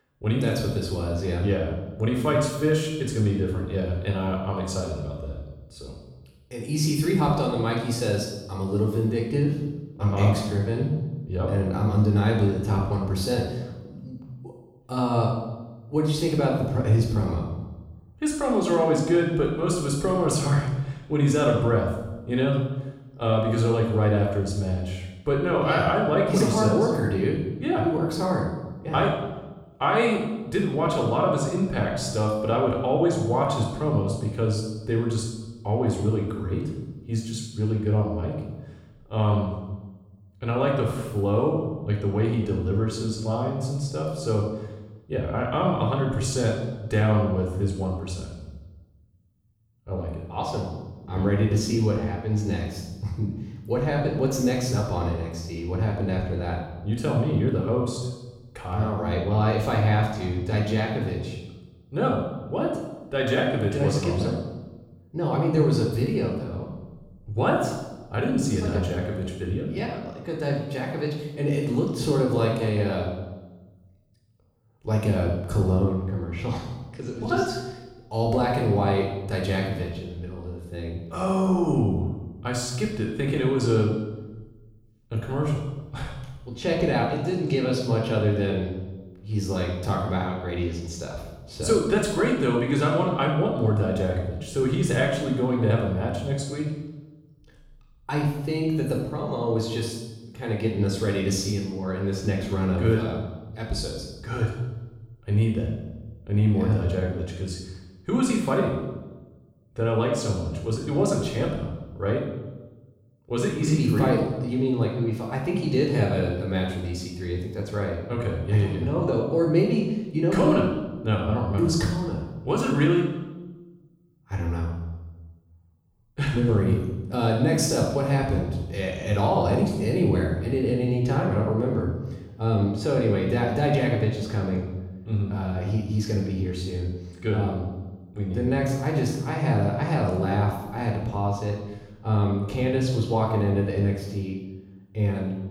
When he, that's what this was. Yeah. Yeah. When he fights okay. fish, it's going to be different. Yeah. And I, I'm excited about that. So, and EC3 hopped on the mic. He says, I'm a little vindictive, uh-huh. I'm angst driven, yep, and I'm undeniably the top 1%. Uh, what did you think about the pro- his promo? His promos are always good, but most of his promos are when he's out of breath, you know, uh, because they're like right after his match. But no, yeah. I, I like he's what he's a he hard says. worker, dude. Yeah, he works hard. Yeah, I, I didn't watch a lot of his impact stuff, but I would always watch his promos because they were just. Always really great. He's just really good on mic, um, and I like the flow, like the way he delivers his lines and stuff. So, yeah, I, I'm hundred percent down with his one percent. I like it. Awesome. Yeah. I'm ready to see what happens next. what happened? What's next up on NXT? What happened after that? You tell me. You're the host, Kyle. All right. Well, I if I have to, Dijakovic. No, what Dijakovich wasn't on there no i mean there was a video though what i didn't see a dijakovich like video yeah like a dijakovich and it looked sort of like a uh, like a cologne commercial because it was what? just all black and white dijakovich in the middle of the thing oh i skipped it thinking it was a, a commercial well check it out it didn't give us much other than he's like talking about how great he is and stuff so. so that's great though, because I want I want more Dijakovic. So he's actually going to have a match next week. I think that the promo was just kind of getting us ready to see him more in this next run of Good. Uh, episodes. Good. I need that. I need more yeah. Dijakovic. because who was he fighting that I like so much? Was it, it wasn't Champa, right? Was it who did he fight You mean like who he fought? I think he did have a, a match with EC three. I think that's right. Okay. Yeah, I yeah, don't yeah. know though. Or maybe you know Kona. Who, no, I don't remember. It was Kona. Was it really? I don't know. Memory. Uh, next up, what happened a- at all, any, anywhere, any, at any time? I don't remember. Um, so anyway, Diakovitch is coming. Mm-hmm. Uh, he he's going to be here soon. Good. Um, we need the that. next. I just I had a I had a laugh. I had to pause it. Um, Candice was walking into the NXT, and